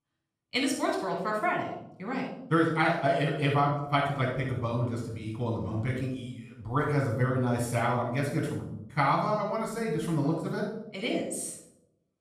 in the sports world for a Friday. You're right. There is I, I if i if I could like pick a bone just to be equal in the bone picking, Brit has a very nice salad. I'm guessing it's from Kava, I want to say just from the looks of it. It is.